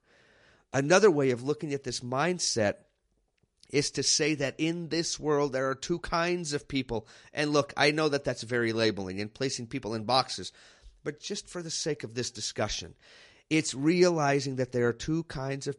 Another way of looking at this mindset is to say that in this world there are two kinds of people and look i know that that's very labeling and placing people in boxes but just for the sake of this discussion it's realizing that there are two kinds of